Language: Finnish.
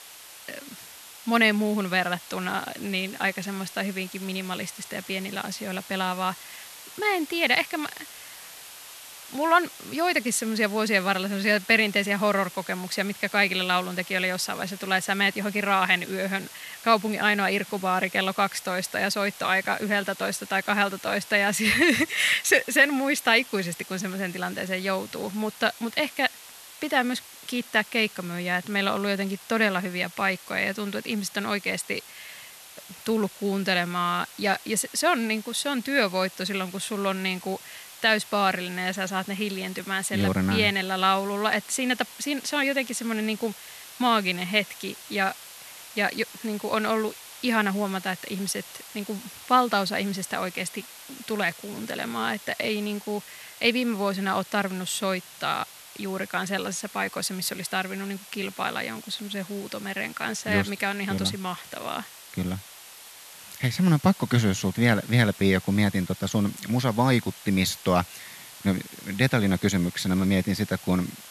moneen muuhun verrattuna niin aika semmoista hyvinkin minimalistista ja pienillä asioilla pelaavaa. Mä en tiedä, ehkä mä... Mulla on joitakin semmoisia vuosien varrella semmoisia perinteisiä horrorkokemuksia, mitkä kaikille lauluntekijöille jossain vaiheessa tulee. Sä menet johonkin raahen yöhön, kaupungin ainoa irkubaari kello 12 ja soittoaika 11 tai 12 ja sen muistaa ikuisesti, kun semmoisen tilanteeseen joutuu. Mutta, mutta ehkä, pitää myös kiittää keikkamyyjää, että meillä on ollut jotenkin todella hyviä paikkoja ja tuntuu, että ihmiset on oikeasti tullut kuuntelemaan ja, ja se, se, on, niin kuin, se, on työvoitto silloin, kun sulla on niin täyspaarillinen ja sä saat ne hiljentymään pienellä laululla. Että siinä, siinä, se on jotenkin semmoinen niin maaginen hetki ja, ja niin kuin, on ollut ihana huomata, että ihmiset, niin kuin, valtaosa ihmisistä oikeasti tulee kuuntelemaan. Että ei, niin kuin, ei viime vuosina ole tarvinnut soittaa juurikaan sellaisissa paikoissa, missä olisi tarvinnut kilpailla jonkun se huutomeren kanssa, Just, mikä on ihan kyllä. tosi mahtavaa. Kyllä. Hei, semmoinen pakko kysyä sinulta vielä, vielä, Pia, kun mietin tuota sun musavaikuttimistoa. No, kysymyksenä mä mietin sitä, kun